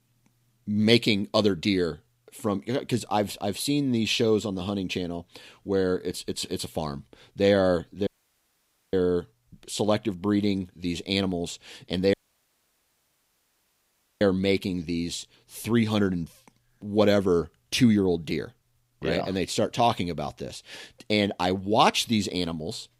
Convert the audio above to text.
Making other deer from because I've I've seen these shows on the hunting channel where it's it's it's a farm. They are they're selective breeding these animals and they are making these three hundred and whatever two year old deer. Right. Yeah. and they start talking about this, and I watch these animals